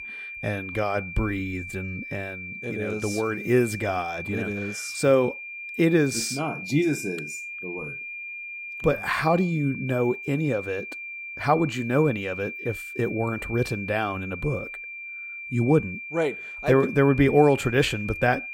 and God breathed, and and it you know is. the Word is God. You it know? is so. It is it's not Jesus is the Word. But how do you know any of it? How would you know any of it if it weren't written down in a book? You wouldn't, right? There, I think, there would be oral tradition, but that